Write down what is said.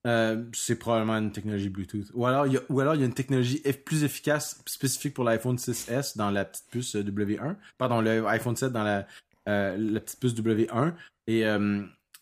Euh, c'est probablement une technologie bluetooth ou alors il y a, ou alors, il y a une technologie f- plus efficace spécifique pour l'iPhone 6s dans la petite puce W1 pardon l'iPhone 7 dans la, euh, la petite puce W1 et euh, euh,